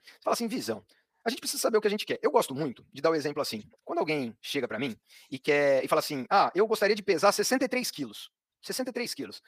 Fala assim, visão. A gente precisa saber o que a gente quer. Eu gosto muito de dar o um exemplo assim. Quando alguém chega para mim e quer e fala assim: Ah, eu gostaria de pesar 63 quilos. 63 quilos.